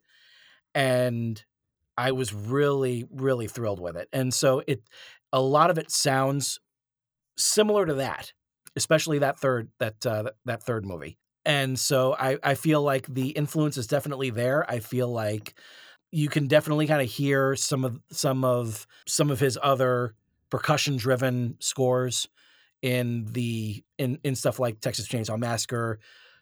and i was really really thrilled with it and so it a lot of it sounds similar to that especially that third that uh, that third movie and so i i feel like the influence is definitely there i feel like you can definitely kind of hear some of some of some of his other percussion driven scores in the in, in stuff like Texas Chainsaw Massacre,